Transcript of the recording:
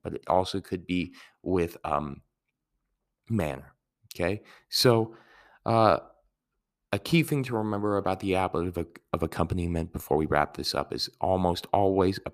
but it also could be with um manner, okay? So uh, a key thing to remember about the app of of accompaniment before we wrap this up is almost always a